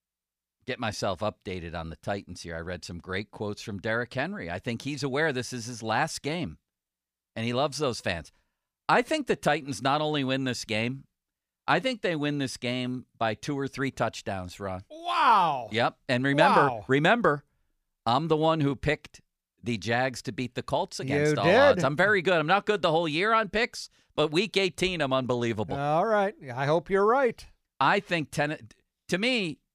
get myself updated on the Titans here. I read some great quotes from Derrick Henry. I think he's aware this is his last game, and he loves those fans. I think the Titans not only win this game, I think they win this game by two or three touchdowns, Ron. Wow. Yep. And remember, wow. remember, I'm the one who picked. The Jags to beat the Colts against you all did. odds. I'm very good. I'm not good the whole year on picks, but week 18, I'm unbelievable. All right. I hope you're right. I think ten- To me,